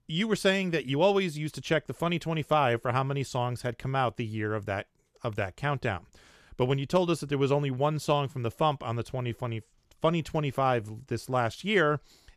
you were saying that you always used to check the Funny 25 for how many songs had come out the year of that of that countdown. But when you told us that there was only one song from the Fump on the 20 Funny Funny 25 this last year,